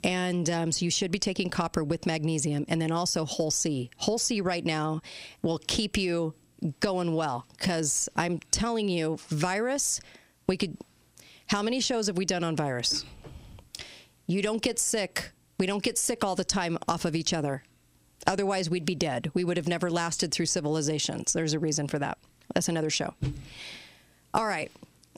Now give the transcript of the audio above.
And um, so you should be taking copper with magnesium, and then also whole C. Whole C right now will keep you going well. Because I'm telling you, virus. We could. How many shows have we done on virus? You don't get sick. We don't get sick all the time off of each other. Otherwise, we'd be dead. We would have never lasted through civilizations. So there's a reason for that. That's another show. All right.